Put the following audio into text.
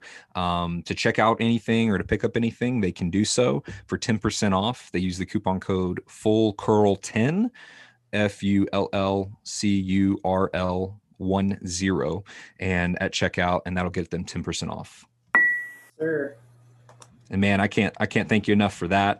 to check out anything or to pick up anything, they can do so for ten percent off. They use the coupon code Full Curl Ten. F U L L C U R L 10 and at checkout and that'll get them 10% off. Sir and man, I can't, I can't thank you enough for that